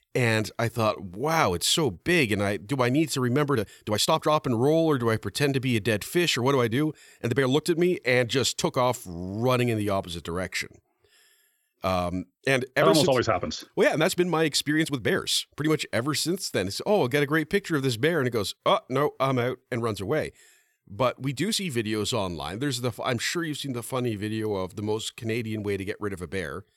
and i thought wow it's so big and i do i need to remember to do i stop drop and roll or do i pretend to be a dead fish or what do i do and the bear looked at me and just took off running in the opposite direction um and ever That almost since, always happens. Well, yeah, and that's been my experience with bears. Pretty much ever since then. It's, Oh, I got a great picture of this bear, and it goes, "Oh no, I'm out," and runs away. But we do see videos online. There's the—I'm sure you've seen the funny video of the most Canadian way to get rid of a bear,